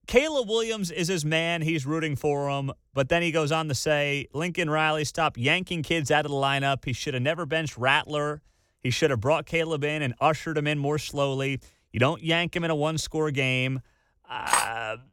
Caleb Williams is his man, he's rooting for him, but then he goes on to say Lincoln Riley stopped yanking kids out of the lineup. He should have never benched Rattler he should have brought Caleb in and ushered him in more slowly. You don't yank him in a one-score game. Uh,